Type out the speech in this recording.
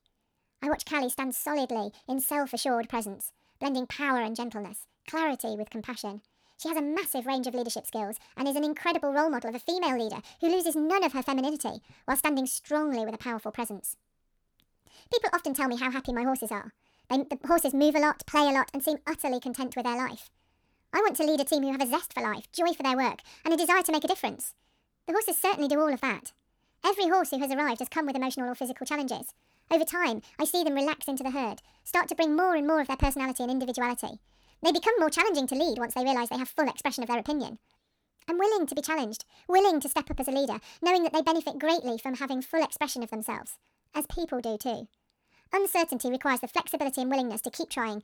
I watch Callie stand solidly in self assured presence, blending power and gentleness, clarity with compassion. She has a massive range of leadership skills and is an incredible role model of a female leader who loses none of her femininity while standing strongly with a powerful presence. People often tell me how happy my horses are. They, the horses move a lot, play a lot, and seem utterly content with their life. I want to lead a team who have a zest for life, joy for their work, and a desire to make a difference. The horses certainly do all of that. Every horse who has arrived has come with emotional or physical challenges. Over time, I see them relax into the herd, start to bring more and more of their personality and individuality. They become more challenging to lead once they realise they have full expression of their opinion. I'm willing to be challenged, willing to step up as a leader, knowing that they benefit greatly from having full expression of themselves, as people do too. Uncertainty requires the flexibility and willingness to keep trying,